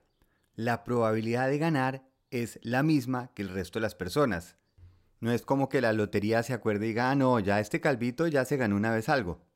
La probabilidad de ganar es la misma que el resto de las personas. No es como que la lotería se acuerde y diga, ah, no, ya este calvito ya se ganó una vez algo.